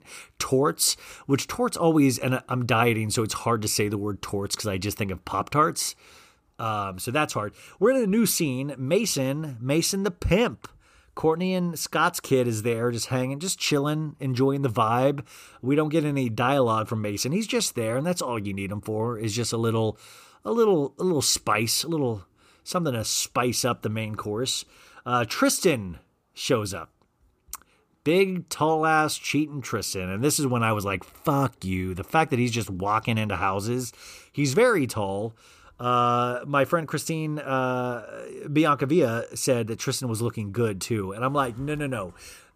Torts, which torts always, and I'm dieting, so it's hard to say the word torts because I just think of Pop Tarts. Um, so that's hard. We're in a new scene. Mason, Mason the pimp. Courtney and Scott's kid is there just hanging, just chilling, enjoying the vibe. We don't get any dialogue from Mason. He's just there, and that's all you need him for is just a little a little a little spice, a little something to spice up the main course. Uh Tristan shows up. Big tall ass cheating Tristan. And this is when I was like, fuck you. The fact that he's just walking into houses, he's very tall uh my friend christine uh bianca Villa said that tristan was looking good too and i'm like no no no